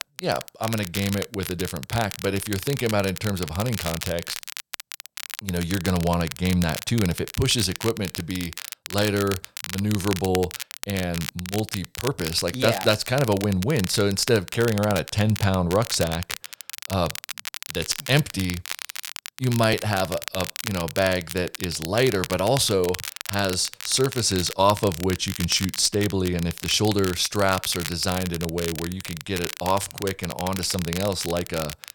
yeah i'm gonna game it with a different pack but if you're thinking about it in terms of hunting context you know you're gonna wanna game that too and if it pushes equipment to be lighter maneuverable and multi-purpose like yeah. that, that's kind of a win-win so instead of carrying around a 10 pound rucksack uh, that's empty you might have a, a you know a bag that is lighter but also has surfaces off of which you can shoot stably and if the shoulder straps are designed in a way where you could get it off quick and onto something else like a